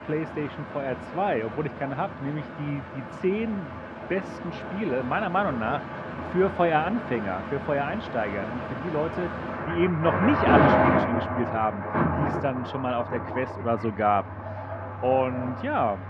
PlayStation VR 2, obwohl ich keine habe, nämlich die, die zehn besten Spiele, meiner Meinung nach, für VR-Anfänger, für VR-Einsteiger, nämlich für die Leute, die eben noch nicht alle Spiele schon gespielt haben, die es dann schon mal auf der Quest oder so gab. Und ja,